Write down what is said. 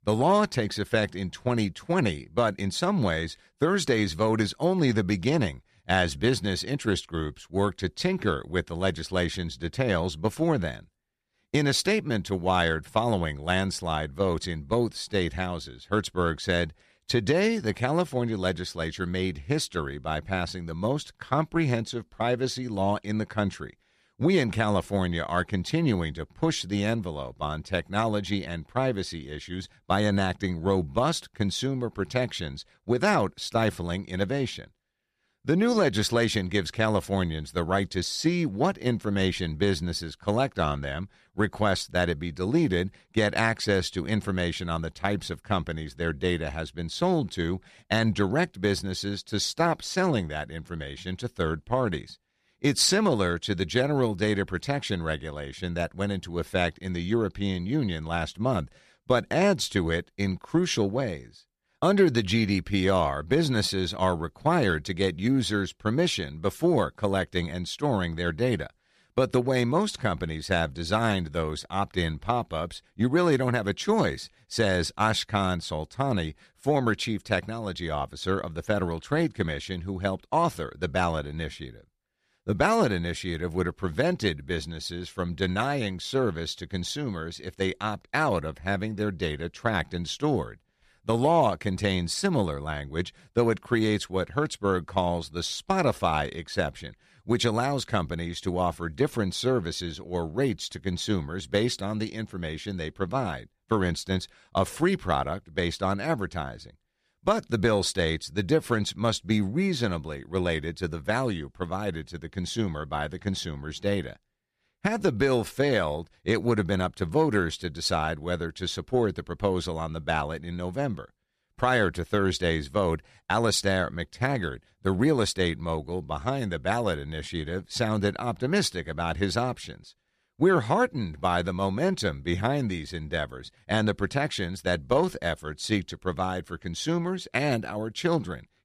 The law takes effect in 2020, but in some ways, Thursday's vote is only the beginning, as business interest groups work to tinker with the legislation's details before then. In a statement to Wired following landslide votes in both state houses, Hertzberg said, Today, the California legislature made history by passing the most comprehensive privacy law in the country. We in California are continuing to push the envelope on technology and privacy issues by enacting robust consumer protections without stifling innovation. The new legislation gives Californians the right to see what information businesses collect on them, request that it be deleted, get access to information on the types of companies their data has been sold to, and direct businesses to stop selling that information to third parties. It's similar to the General Data Protection Regulation that went into effect in the European Union last month, but adds to it in crucial ways. Under the GDPR, businesses are required to get users' permission before collecting and storing their data. But the way most companies have designed those opt-in pop-ups, you really don't have a choice, says Ashkan Soltani, former chief technology officer of the Federal Trade Commission, who helped author the ballot initiative. The ballot initiative would have prevented businesses from denying service to consumers if they opt out of having their data tracked and stored. The law contains similar language, though it creates what Hertzberg calls the Spotify exception, which allows companies to offer different services or rates to consumers based on the information they provide, for instance, a free product based on advertising. But, the bill states, the difference must be reasonably related to the value provided to the consumer by the consumer's data. Had the bill failed, it would have been up to voters to decide whether to support the proposal on the ballot in November. Prior to Thursday's vote, Alistair McTaggart, the real estate mogul behind the ballot initiative, sounded optimistic about his options. We're heartened by the momentum behind these endeavors and the protections that both efforts seek to provide for consumers and our children,